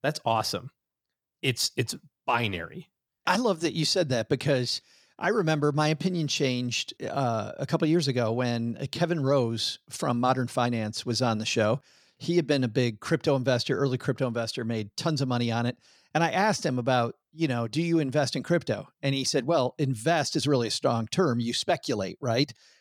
That's awesome. It's it's binary. I love that you said that because i remember my opinion changed uh, a couple of years ago when kevin rose from modern finance was on the show he had been a big crypto investor early crypto investor made tons of money on it and i asked him about you know do you invest in crypto and he said well invest is really a strong term you speculate right